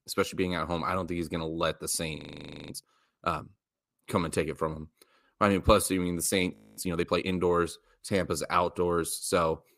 especially being at home i don't think he's going to let the saints um, come and take it from him i mean plus you mean the saints you know they play indoors tampas outdoors so